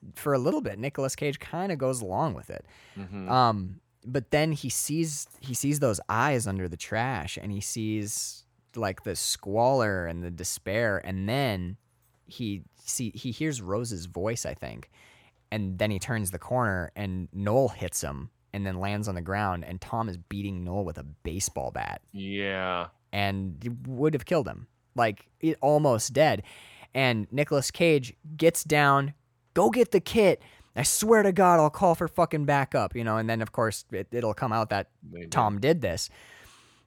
for a little bit, Nicholas Cage kind of goes along with it. Mm-hmm. Um, but then he sees he sees those eyes under the trash, and he sees like the squalor and the despair, and then he see he hears Rose's voice, I think, and then he turns the corner and Noel hits him. And then lands on the ground, and Tom is beating Noel with a baseball bat. Yeah, and would have killed him, like almost dead. And Nicolas Cage gets down, go get the kit. I swear to God, I'll call for fucking backup, you know. And then of course it, it'll come out that Maybe. Tom did this.